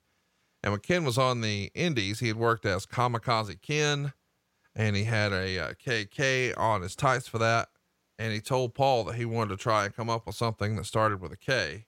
And when Ken was on the Indies, he had worked as Kamikaze Ken and he had a, a KK on his tights for that. And he told Paul that he wanted to try and come up with something that started with a K.